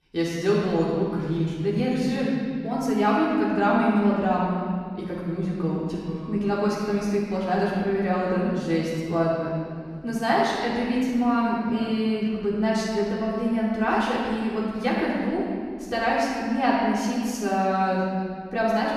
я сидела, думала, какой кринж. Да боже? нет. Он заявлен как драма и мелодрама и как мюзикл, типа. На кинопоиске там есть стоит площадь, да? я даже проверяла, да? Жесть, ладно. Но знаешь, это, видимо, и, как бы, знаешь, для добавления антуража. И вот я к льду стараюсь не относиться, прям знаешь,